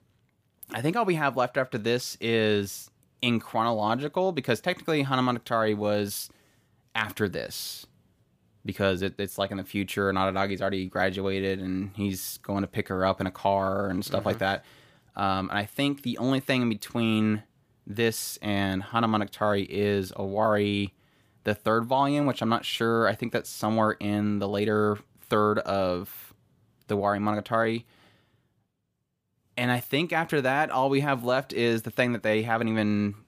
uh, I think all we have left after this is in chronological. Because technically Hanamonogatari was after this. Because it, it's like in the future and Adadagi's already graduated. And he's going to pick her up in a car and stuff mm-hmm. like that. Um, and I think the only thing in between this and Hanamonogatari is Owari... The third volume, which I'm not sure. I think that's somewhere in the later third of the Wari Monogatari. And I think after that, all we have left is the thing that they haven't even